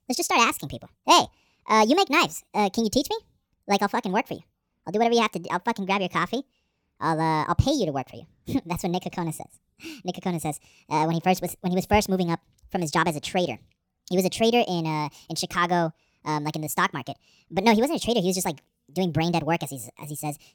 Let's just start asking people. Hey, uh, you make knives. Uh, can you teach me? Like, I'll fucking work for you. I'll do whatever you have to do. I'll fucking grab your coffee. I'll, uh, I'll pay you to work for you. That's what Nick Hakona says. Nick Hakona says uh, when, he first was, when he was first moving up from his job as a trader. He was a trader in uh, in Chicago, um, like in the stock market. But no, he wasn't a trader. He was just like doing brain dead work, as he's as he says,